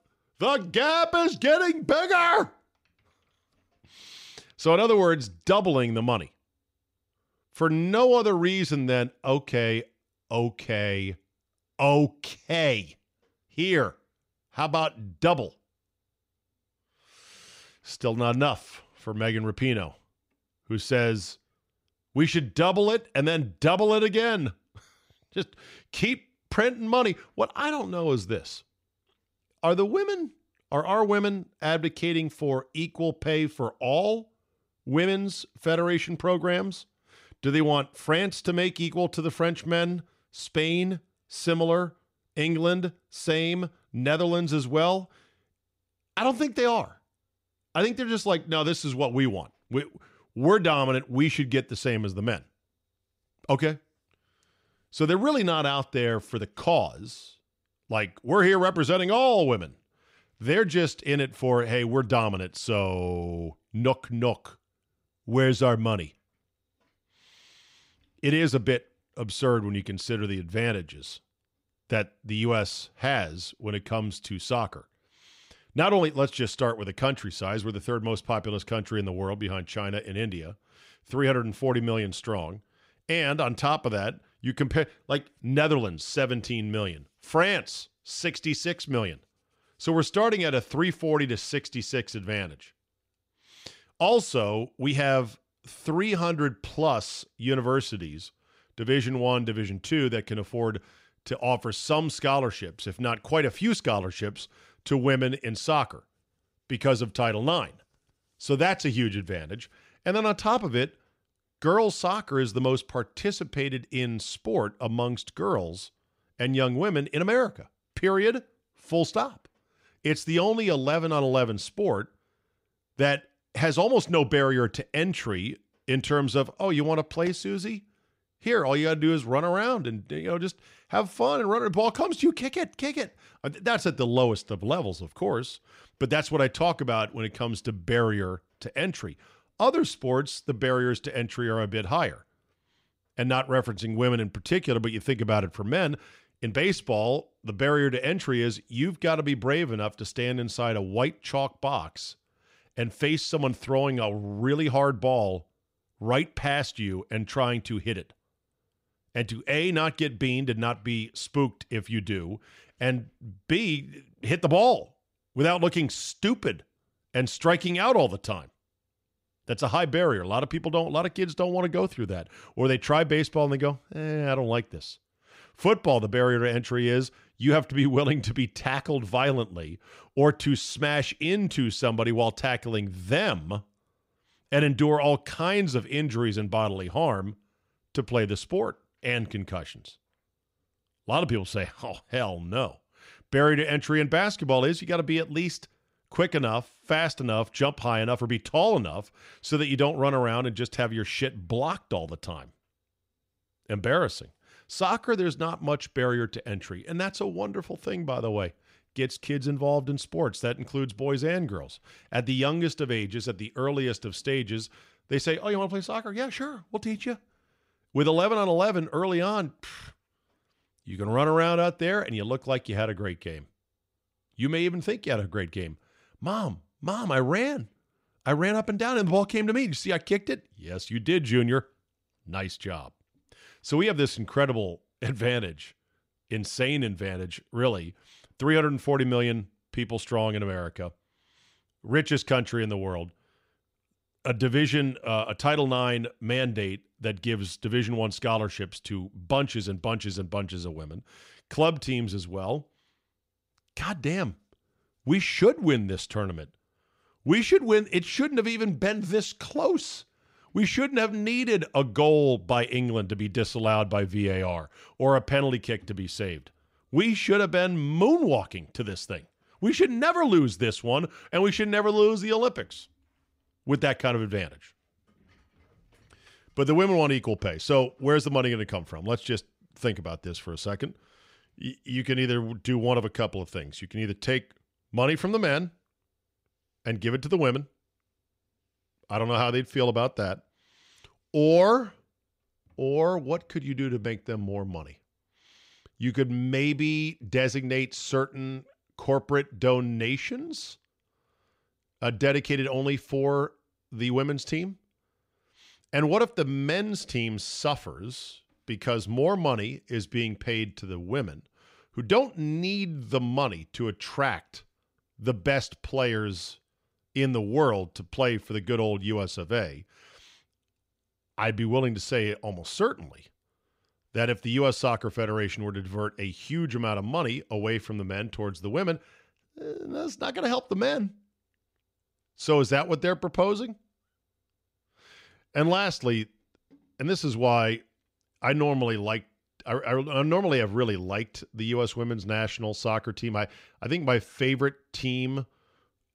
the gap is getting bigger. So, in other words, doubling the money. For no other reason than, okay, okay, okay. Here, how about double? Still not enough for Megan Rapino, who says we should double it and then double it again. Just keep printing money. What I don't know is this Are the women, are our women advocating for equal pay for all women's federation programs? Do they want France to make equal to the French men? Spain, similar. England, same. Netherlands as well? I don't think they are. I think they're just like, no, this is what we want. We, we're dominant. We should get the same as the men. Okay? So they're really not out there for the cause. Like, we're here representing all women. They're just in it for, hey, we're dominant. So, nook, nook. Where's our money? It is a bit absurd when you consider the advantages that the U.S. has when it comes to soccer. Not only, let's just start with the country size. We're the third most populous country in the world behind China and India, 340 million strong. And on top of that, you compare, like, Netherlands, 17 million. France, 66 million. So we're starting at a 340 to 66 advantage. Also, we have. 300 plus universities, Division One, Division Two, that can afford to offer some scholarships, if not quite a few scholarships, to women in soccer, because of Title IX. So that's a huge advantage. And then on top of it, girls' soccer is the most participated in sport amongst girls and young women in America. Period. Full stop. It's the only 11-on-11 11 11 sport that has almost no barrier to entry in terms of oh you want to play susie here all you gotta do is run around and you know just have fun and run The ball comes to you kick it kick it that's at the lowest of levels of course but that's what i talk about when it comes to barrier to entry other sports the barriers to entry are a bit higher and not referencing women in particular but you think about it for men in baseball the barrier to entry is you've got to be brave enough to stand inside a white chalk box And face someone throwing a really hard ball right past you and trying to hit it. And to A, not get beaned and not be spooked if you do. And B, hit the ball without looking stupid and striking out all the time. That's a high barrier. A lot of people don't, a lot of kids don't want to go through that. Or they try baseball and they go, eh, I don't like this. Football, the barrier to entry is. You have to be willing to be tackled violently or to smash into somebody while tackling them and endure all kinds of injuries and bodily harm to play the sport and concussions. A lot of people say, oh, hell no. Barrier to entry in basketball is you got to be at least quick enough, fast enough, jump high enough, or be tall enough so that you don't run around and just have your shit blocked all the time. Embarrassing soccer there's not much barrier to entry and that's a wonderful thing by the way gets kids involved in sports that includes boys and girls at the youngest of ages at the earliest of stages they say oh you want to play soccer yeah sure we'll teach you with 11 on 11 early on pff, you can run around out there and you look like you had a great game you may even think you had a great game mom mom i ran i ran up and down and the ball came to me did you see i kicked it yes you did junior nice job so we have this incredible advantage. Insane advantage, really. 340 million people strong in America. Richest country in the world. A division uh, a Title IX mandate that gives Division 1 scholarships to bunches and bunches and bunches of women. Club teams as well. God damn. We should win this tournament. We should win. It shouldn't have even been this close. We shouldn't have needed a goal by England to be disallowed by VAR or a penalty kick to be saved. We should have been moonwalking to this thing. We should never lose this one and we should never lose the Olympics with that kind of advantage. But the women want equal pay. So where's the money going to come from? Let's just think about this for a second. You can either do one of a couple of things. You can either take money from the men and give it to the women i don't know how they'd feel about that or or what could you do to make them more money you could maybe designate certain corporate donations uh, dedicated only for the women's team and what if the men's team suffers because more money is being paid to the women who don't need the money to attract the best players in the world to play for the good old U.S. of A., I'd be willing to say almost certainly that if the U.S. Soccer Federation were to divert a huge amount of money away from the men towards the women, that's not going to help the men. So is that what they're proposing? And lastly, and this is why I normally like, I, I, I normally have really liked the U.S. Women's National Soccer Team. I I think my favorite team.